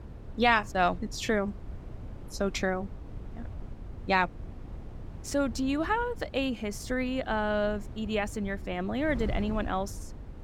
Yeah. So it's true. So true. Yeah. Yeah. So do you have a history of EDS in your family or did anyone else